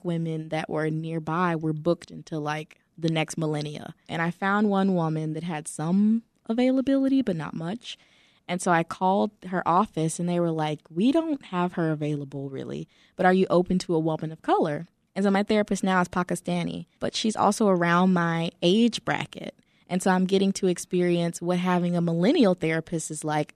women that were nearby were booked into like the next millennia. And I found one woman that had some availability, but not much and so i called her office and they were like we don't have her available really but are you open to a woman of color and so my therapist now is pakistani but she's also around my age bracket and so i'm getting to experience what having a millennial therapist is like